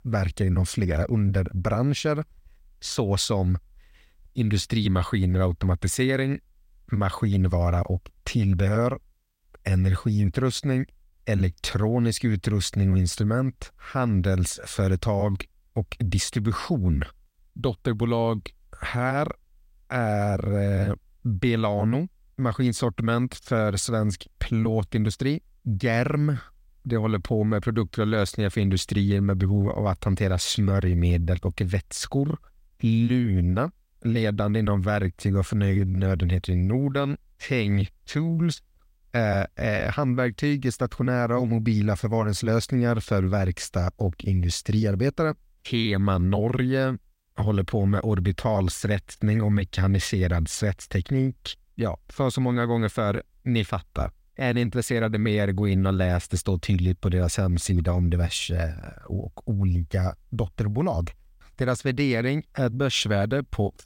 verkar inom flera underbranscher såsom Industrimaskiner, automatisering, maskinvara och tillbehör, energiutrustning, elektronisk utrustning och instrument, handelsföretag och distribution. Dotterbolag här är Belano, maskinsortiment för svensk plåtindustri. Germ. Det håller på med produkter och lösningar för industrier med behov av att hantera smörjmedel och vätskor. Luna ledande inom verktyg och förnöjd i Norden. Tänk tools. Handverktyg stationära och mobila förvaringslösningar för verkstad och industriarbetare. Tema Norge. Håller på med orbitalsrättning och mekaniserad svetsteknik. Ja, för så många gånger för Ni fattar. Är ni intresserade mer, gå in och läs. Det står tydligt på deras hemsida om diverse och olika dotterbolag. Deras värdering är ett börsvärde på